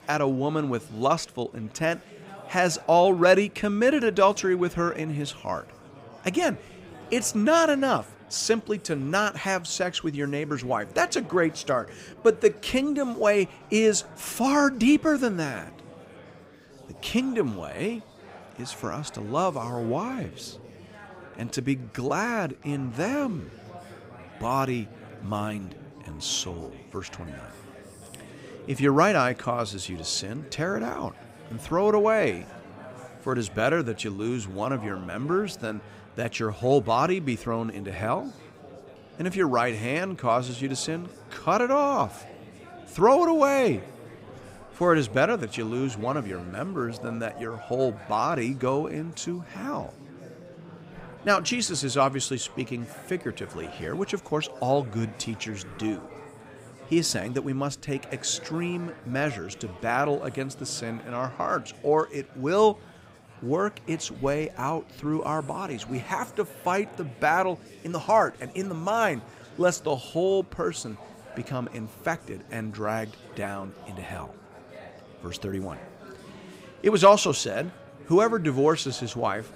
at a woman with lustful intent has already committed adultery with her in his heart. Again, it's not enough simply to not have sex with your neighbor's wife. That's a great start. But the kingdom way is far deeper than that. The kingdom way is for us to love our wives and to be glad in them, body, mind, and soul. Verse 29. If your right eye causes you to sin, tear it out and throw it away. For it is better that you lose one of your members than that your whole body be thrown into hell. And if your right hand causes you to sin, cut it off, throw it away. For it is better that you lose one of your members than that your whole body go into hell. Now, Jesus is obviously speaking figuratively here, which of course all good teachers do. He is saying that we must take extreme measures to battle against the sin in our hearts, or it will. Work its way out through our bodies. We have to fight the battle in the heart and in the mind, lest the whole person become infected and dragged down into hell. Verse 31. It was also said, Whoever divorces his wife,